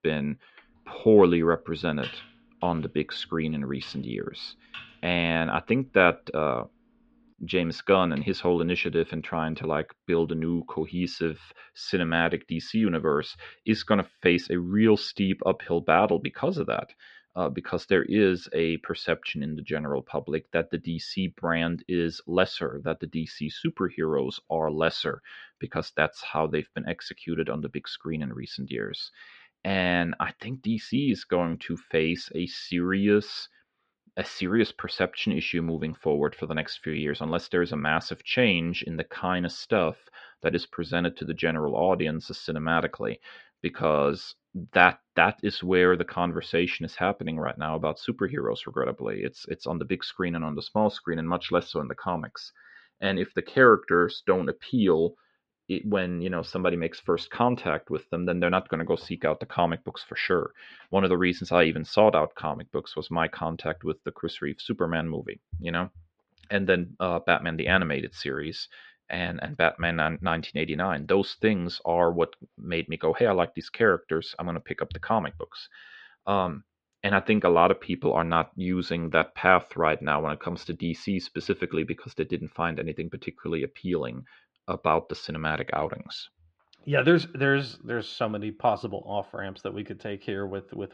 been poorly represented on the big screen in recent years and i think that uh, james gunn and his whole initiative in trying to like build a new cohesive cinematic dc universe is going to face a real steep uphill battle because of that uh, because there is a perception in the general public that the DC brand is lesser that the DC superheroes are lesser because that's how they've been executed on the big screen in recent years and i think DC is going to face a serious a serious perception issue moving forward for the next few years unless there is a massive change in the kind of stuff that is presented to the general audience cinematically because that that is where the conversation is happening right now about superheroes regrettably. it's it's on the big screen and on the small screen and much less so in the comics. And if the characters don't appeal it, when you know somebody makes first contact with them then they're not going to go seek out the comic books for sure. One of the reasons I even sought out comic books was my contact with the Chris Reeve Superman movie, you know and then uh, Batman the animated series. And and Batman, nineteen eighty nine. 1989. Those things are what made me go, hey, I like these characters. I'm going to pick up the comic books. Um, and I think a lot of people are not using that path right now when it comes to DC specifically because they didn't find anything particularly appealing about the cinematic outings. Yeah, there's there's there's so many possible off ramps that we could take here with with